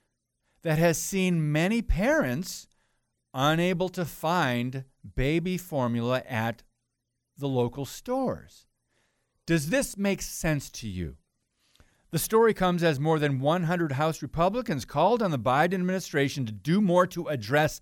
that has seen many parents unable to find baby formula at the local stores. Does this make sense to you? The story comes as more than 100 House Republicans called on the Biden administration to do more to address